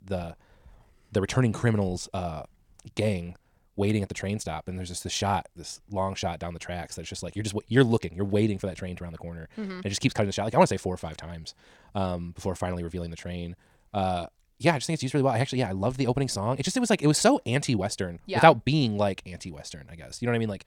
the, the returning criminals, uh, gang waiting at the train stop and there's just this shot this long shot down the tracks that's just like you're just what you're looking you're waiting for that train to round the corner mm-hmm. and it just keeps cutting the shot like i want to say four or five times um before finally revealing the train uh yeah i just think it's used really well i actually yeah i loved the opening song it just it was like it was so anti-western yeah. without being like anti-western i guess you know what i mean like